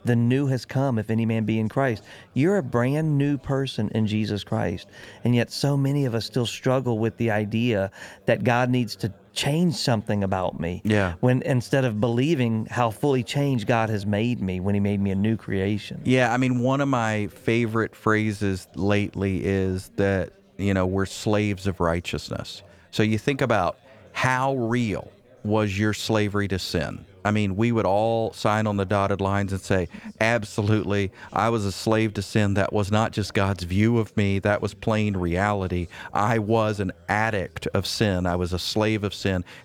the new has come" if any man be in christ. you're a brand new person in jesus christ. and yet so many of us still struggle with the idea that god needs to Change something about me. Yeah. When instead of believing how fully changed God has made me when he made me a new creation. Yeah. I mean, one of my favorite phrases lately is that, you know, we're slaves of righteousness. So you think about how real was your slavery to sin? I mean, we would all sign on the dotted lines and say, absolutely, I was a slave to sin. That was not just God's view of me, that was plain reality. I was an addict of sin. I was a slave of sin.